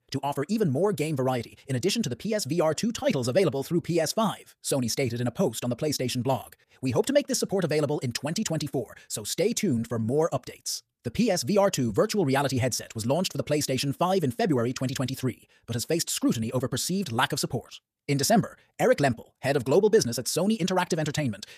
to offer even more game variety in addition to the PSVR 2 titles available through PS5, Sony stated in a post on the PlayStation blog. We hope to make this support available in 2024, so stay tuned for more updates. The PSVR2 virtual reality headset was launched for the PlayStation 5 in February 2023, but has faced scrutiny over perceived lack of support. In December, Eric Lempel, head of global business at Sony Interactive Entertainment,